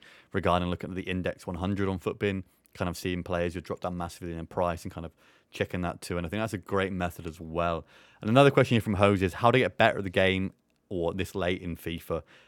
regarding looking at the index 100 on Footbin, kind of seeing players who dropped down massively in price and kind of, checking that too and I think that's a great method as well. And another question here from Hose is how to get better at the game or this late in FIFA.